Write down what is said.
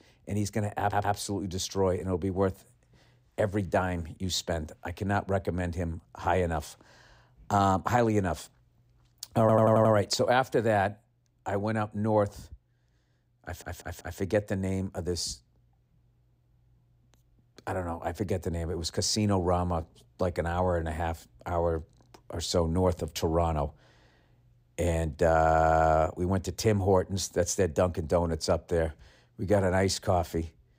and he's going to absolutely destroy and it'll be worth every dime you spend. I cannot recommend him high enough, um, highly enough. All right, so after that, I went up north. I forget the name of this. I don't know. I forget the name. It was Casino Rama, like an hour and a half, hour or so north of Toronto. And uh, we went to Tim Hortons. That's their Dunkin' Donuts up there. We got an iced coffee